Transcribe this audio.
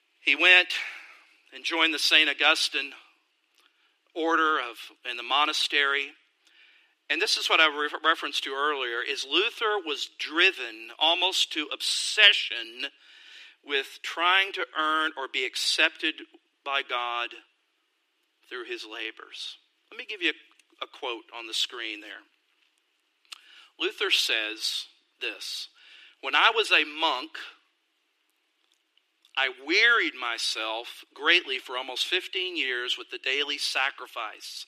he went and joined the st augustine order of, in the monastery and this is what i referenced to earlier is luther was driven almost to obsession with trying to earn or be accepted by god through his labors let me give you a, a quote on the screen there luther says this when i was a monk I wearied myself greatly for almost 15 years with the daily sacrifice,